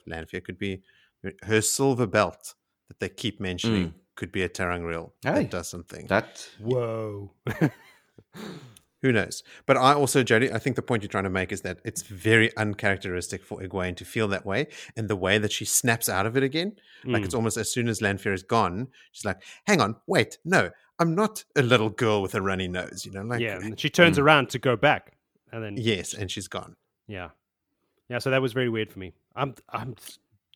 Lanfear could be her silver belt that they keep mentioning mm. could be a Tarangriel that does something. That whoa. Who knows? But I also, Jodie, I think the point you're trying to make is that it's very uncharacteristic for Egwene to feel that way and the way that she snaps out of it again. Mm. Like it's almost as soon as Landfear is gone, she's like, hang on, wait, no, I'm not a little girl with a runny nose, you know, like Yeah. And and she turns mm. around to go back and then Yes, and she's gone. Yeah. Yeah, so that was very weird for me. I'm I'm um,